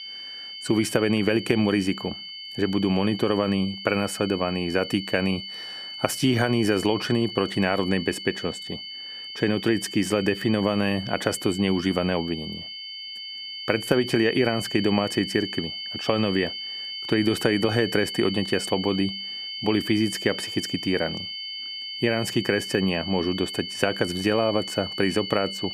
Sú vystavení veľkému riziku, že budú monitorovaní, prenasledovaní, zatýkaní a stíhaní za zločiny proti národnej bezpečnosti, čo je notoricky zle definované a často zneužívané obvinenie. Predstavitelia iránskej domácej cirkvy a členovia ktorí dostali dlhé tresty odnetia slobody, boli fyzicky a psychicky týraní. Iránsky kresťania môžu dostať zákaz vzdelávať sa pri prácu,